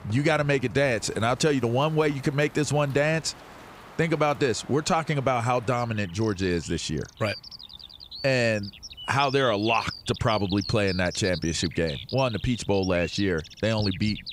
you gotta make it dance and i'll tell you the one way you can make this one dance think about this we're talking about how dominant georgia is this year right and how they're a lock to probably play in that championship game we won the peach bowl last year they only beat